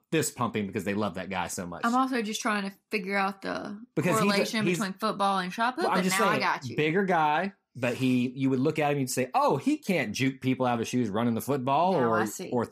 fist pumping because they love that guy so much. I'm also just trying to figure out the because correlation he's a, he's, between football and shopping. Well, I'm and just now saying, I got you. bigger guy. But he, you would look at him, you'd say, "Oh, he can't juke people out of his shoes, running the football, or, or